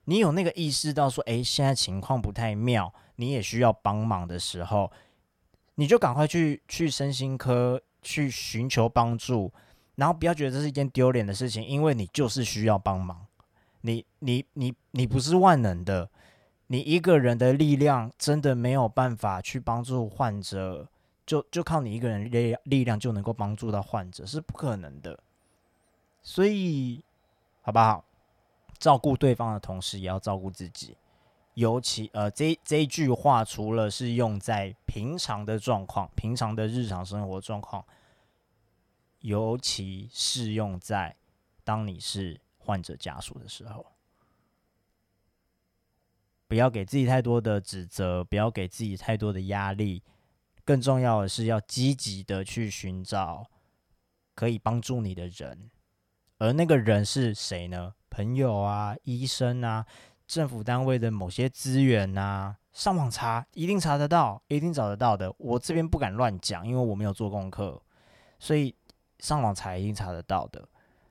你有那个意识到说，哎、欸，现在情况不太妙，你也需要帮忙的时候，你就赶快去去身心科去寻求帮助，然后不要觉得这是一件丢脸的事情，因为你就是需要帮忙。你你你你不是万能的，你一个人的力量真的没有办法去帮助患者，就就靠你一个人力力量就能够帮助到患者是不可能的，所以好不好？照顾对方的同时也要照顾自己，尤其呃这这句话除了是用在平常的状况，平常的日常生活状况，尤其适用在当你是。患者家属的时候，不要给自己太多的指责，不要给自己太多的压力，更重要的是要积极的去寻找可以帮助你的人。而那个人是谁呢？朋友啊，医生啊，政府单位的某些资源啊，上网查一定查得到，一定找得到的。我这边不敢乱讲，因为我没有做功课，所以上网查一定查得到的。